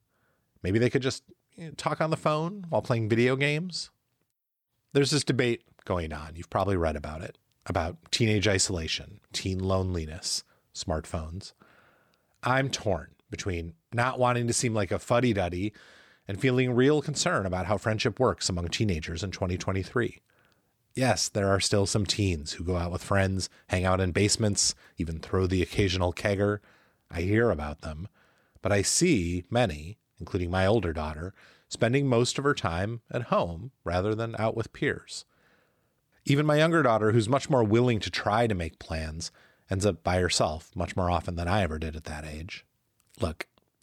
Maybe they could just talk on the phone while playing video games. There's this debate going on. You've probably read about it about teenage isolation, teen loneliness, smartphones. I'm torn between not wanting to seem like a fuddy duddy and feeling real concern about how friendship works among teenagers in 2023. Yes, there are still some teens who go out with friends, hang out in basements, even throw the occasional kegger. I hear about them. But I see many, including my older daughter. Spending most of her time at home rather than out with peers. Even my younger daughter, who's much more willing to try to make plans, ends up by herself much more often than I ever did at that age. Look,